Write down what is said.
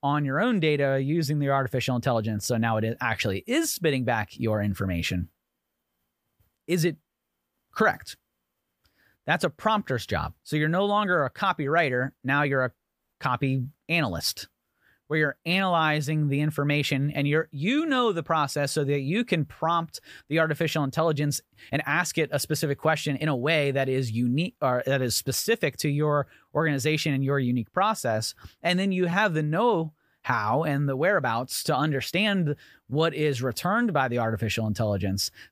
on your own data using the artificial intelligence. So now it actually is spitting back your information. Is it correct? That's a prompter's job. So you're no longer a copywriter, now you're a copy analyst. Where you're analyzing the information and you're you know the process so that you can prompt the artificial intelligence and ask it a specific question in a way that is unique or that is specific to your organization and your unique process. And then you have the know-how and the whereabouts to understand what is returned by the artificial intelligence